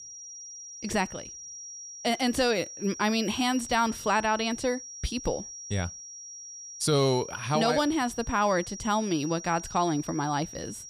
exactly and, and so it, I mean hands down flat out answer people yeah so how no I, one has the power to tell me what God's calling for my life is